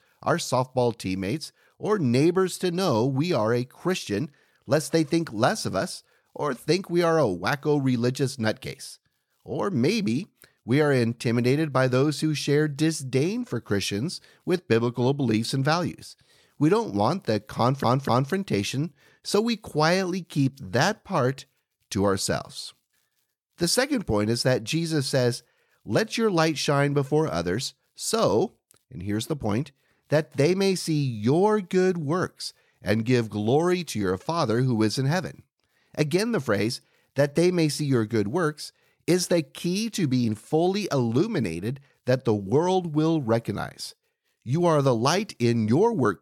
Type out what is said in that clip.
Our softball teammates or neighbors to know we are a Christian, lest they think less of us or think we are a wacko religious nutcase. Or maybe we are intimidated by those who share disdain for Christians with biblical beliefs and values. We don't want the confrontation, so we quietly keep that part to ourselves. The second point is that Jesus says, Let your light shine before others, so, and here's the point. That they may see your good works and give glory to your Father who is in heaven. Again, the phrase, that they may see your good works, is the key to being fully illuminated that the world will recognize. You are the light in your